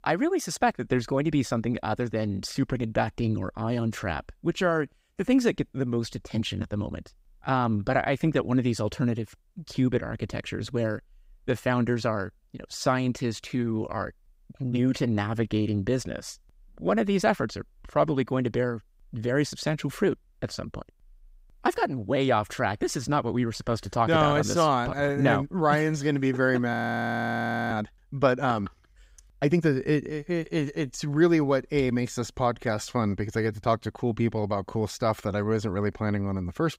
I really suspect that there's going to be something other than superconducting or ion trap, which are the things that get the most attention at the moment. Um, but I think that one of these alternative qubit architectures where the founders are, you know, scientists who are new to navigating business. One of these efforts are probably going to bear very substantial fruit at some point. I've gotten way off track. This is not what we were supposed to talk no, about. I on saw this it. and, no, it's not. No, Ryan's going to be very mad. But um, I think that it, it, it it's really what a makes this podcast fun because I get to talk to cool people about cool stuff that I wasn't really planning on in the first